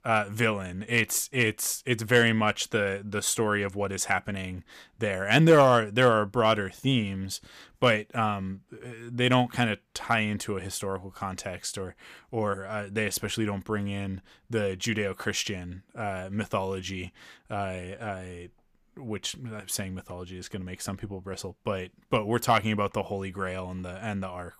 villain it's it's it's very much the, the story of what is happening there and there are there are broader themes but um, they don't kind of tie into a historical context or or uh, they especially don't bring in the judeo-christian uh, mythology which'm uh, i which, saying mythology is going to make some people bristle but but we're talking about the Holy Grail and the and the ark